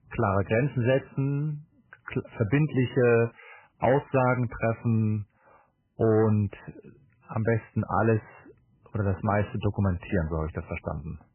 klare Grenzen setzen, kl- verbindliche Aussagen treffen und am besten alles oder das meiste dokumentieren, so habe ich das verstanden.